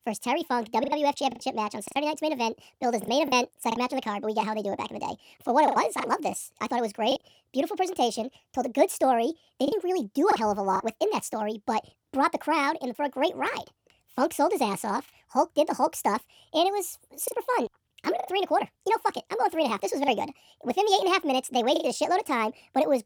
First, Terry Funk WWF Championship match on Saturday night's main event, billed as the main event, second match on the card, but we get how they do it back in the day. For what it was, I love this. I thought it was great, beautiful presentation, told a good story. They didn't really do a hell of a lot within that story, but brought the crowd in for a great ride. Funk sold his ass off, Hulk did the Hulk stuff, and it was super fun. I'm going to go three and a quarter you know fuck it i'm going three and a half this was very good within the eight and a half minutes they wasted a shitload of time but it was